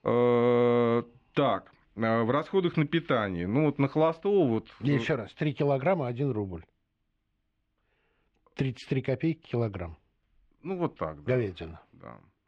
Э-э, так, э, в расходах на питание. Ну, вот на холостого вот... еще вот, раз, 3 килограмма, 1 рубль. 33 копейки килограмм. Ну, вот так, да. Говядина. Да.